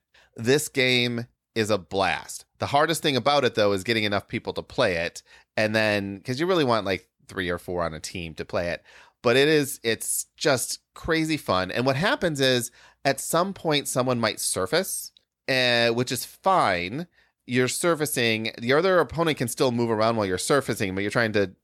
This game is a blast. The hardest thing about it though is getting enough people to play it. And then, because you really want like three or four on a team to play it. But it is—it's just crazy fun. And what happens is, at some point, someone might surface, uh, which is fine. You're surfacing; the other opponent can still move around while you're surfacing. But you're trying to,